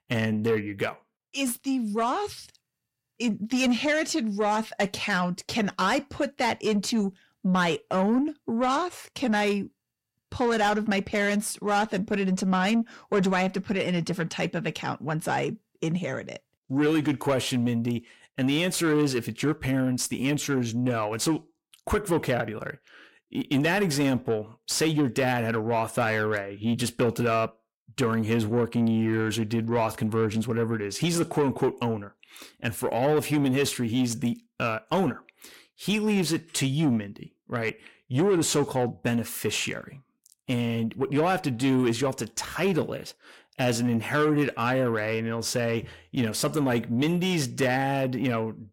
and there you go. Is the Roth in the inherited Roth account, can I put that into my own Roth? Can I pull it out of my parents' Roth and put it into mine? Or do I have to put it in a different type of account once I inherit it? Really good question, Mindy. And the answer is if it's your parents, the answer is no. And so, quick vocabulary. In that example, say your dad had a Roth IRA. He just built it up during his working years or did Roth conversions, whatever it is. He's the quote unquote owner. And for all of human history, he's the uh, owner. He leaves it to you, Mindy. Right? You are the so-called beneficiary. And what you'll have to do is you'll have to title it as an inherited IRA, and it'll say, you know, something like Mindy's dad, you know,